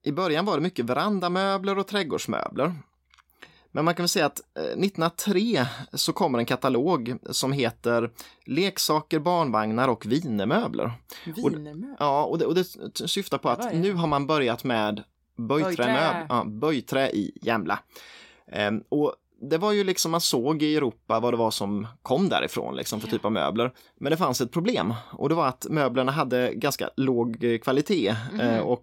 I början var det mycket verandamöbler och trädgårdsmöbler. Men man kan väl säga att 1903 så kommer en katalog som heter Leksaker, barnvagnar och vinemöbler. vinemöbler. Och, ja, och, det, och det syftar på det att, det. att nu har man börjat med böjträ, böjträ. Möbl, ja, böjträ i Jämla. Ehm, Och... Det var ju liksom man såg i Europa vad det var som kom därifrån, liksom för typ av möbler. Men det fanns ett problem och det var att möblerna hade ganska låg kvalitet mm.